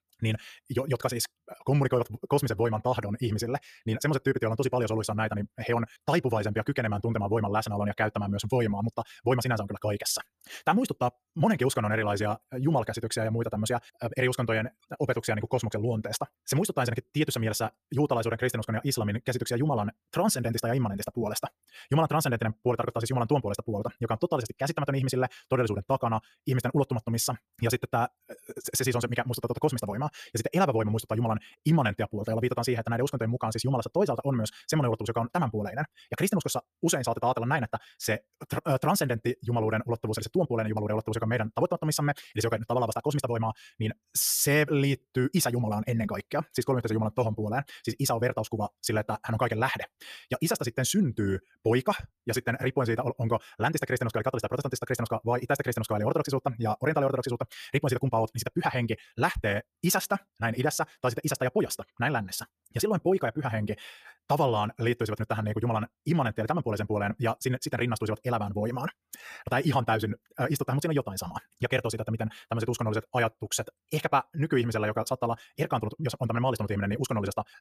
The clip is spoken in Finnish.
niin jo, jotka siis kommunikoivat kosmisen voiman tahdon ihmisille, niin sellaiset tyypit, joilla on tosi paljon soluissaan näitä, niin he on taipuvaisempia kykenemään tuntemaan voiman läsnäolon ja käyttämään myös voimaa, mutta voima sinänsä on kyllä kaikessa. Tämä muistuttaa monenkin uskonnon erilaisia jumalkäsityksiä ja muita tämmöisiä eri uskontojen opetuksia niin kuin kosmoksen luonteesta. Se muistuttaa ensinnäkin tietyssä mielessä juutalaisuuden, kristinuskon ja islamin käsityksiä Jumalan transcendentista ja immanentista puolesta. Jumalan transcendentinen puoli tarkoittaa siis Jumalan tuon puolesta puolta, joka on totaalisesti käsittämätön ihmisille, todellisuuden takana, ihmisten ulottumattomissa ja sitten tämä se, se siis on se, mikä muistuttaa tuota kosmista voimaa. Ja sitten elävä voima muistuttaa Jumalan immanenttia puolta, jolla viitataan siihen, että näiden uskontojen mukaan siis Jumalassa toisaalta on myös semmoinen ulottuvuus, joka on tämänpuoleinen. Ja kristinuskossa usein saatetaan ajatella näin, että se tra- äh, transcendentti jumaluuden ulottuvuus, eli se tuonpuoleinen jumaluuden ulottuvuus, joka on meidän tavoittamattomissamme, eli se, joka nyt tavallaan vastaa kosmista voimaa, niin se liittyy isä Jumalaan ennen kaikkea, siis kolmiyhteisen Jumalan tohon puoleen. Siis isä on vertauskuva sille, että hän on kaiken lähde. Ja isästä sitten syntyy poika, ja sitten riippuen siitä, onko läntistä kristinuskoa, eli katolista ja protestantista kristinuskoa, vai itäistä kristinuskoa, eli ortodoksisuutta ja orientaaliortodoksisuutta, riippuen siitä kumpaa oot, niin sitä pyhä henki lähtee isästä, näin idässä, tai sitten isästä ja pojasta näin lännessä. Ja silloin poika ja pyhä tavallaan liittyisivät nyt tähän niin kuin Jumalan immanenttiin, eli tämän puoleisen puoleen, ja sinne sitten rinnastuisivat elävään voimaan. No tämä ei ihan täysin istu tähän, mutta siinä on jotain samaa. Ja kertoo siitä, että miten tämmöiset uskonnolliset ajatukset Ehkäpä nykyihmisellä, joka saattaa olla erkaantunut, jos on tämmöinen maallistunut ihminen, niin uskonnollisesta äh,